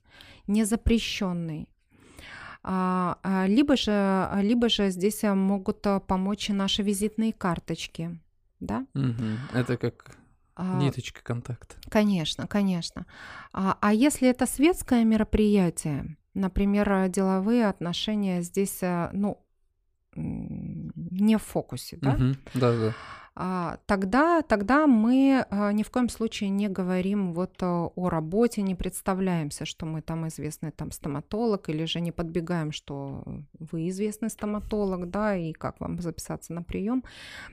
не запрещенной. А, а, либо же, либо же здесь могут помочь наши визитные карточки, да? Mm-hmm. Это как а, ниточка контакта. Конечно, конечно. А, а если это светское мероприятие, например, деловые отношения, здесь, ну не в фокусе, да, угу, да. да. Тогда, тогда мы ни в коем случае не говорим вот о работе, не представляемся, что мы там известный там стоматолог, или же не подбегаем, что вы известный стоматолог, да, и как вам записаться на прием.